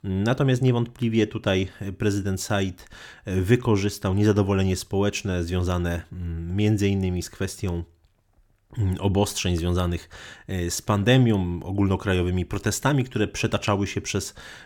Natomiast niewątpliwie tutaj prezydent Said wykorzystał niezadowolenie społeczne związane między innymi z kwestią Obostrzeń związanych z pandemią, ogólnokrajowymi protestami, które przetaczały się przez,